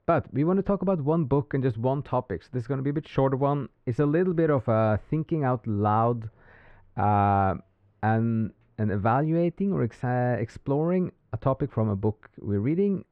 But we want to talk about one book and just one topic. So this is going to be a bit shorter one. It's a little bit of a thinking out loud, uh, and and evaluating or exa- exploring a topic from a book we're reading